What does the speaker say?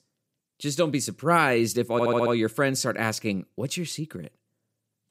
just don't be surprised if all your friends start asking what's your secret